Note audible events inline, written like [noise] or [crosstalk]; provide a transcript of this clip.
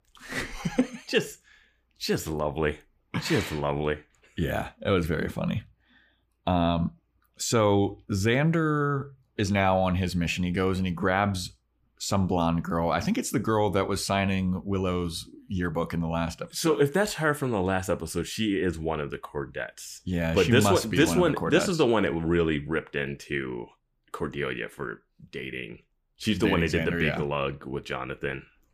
[laughs] just, just lovely, just lovely. Yeah, it was very funny. Um, so Xander is now on his mission. He goes and he grabs some blonde girl. I think it's the girl that was signing Willow's yearbook in the last episode. So if that's her from the last episode, she is one of the Cordettes. Yeah, but she this must one, this one, one of the this is the one that really ripped into Cordelia for dating. She's, She's the dating one that did Xander, the big yeah. lug with Jonathan.